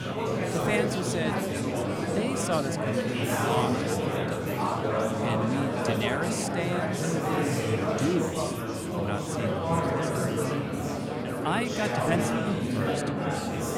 The fans who said they saw this coming a long time ago. And we Daenerys stands were dupes for not seeing the warning signs. I got defensive at first,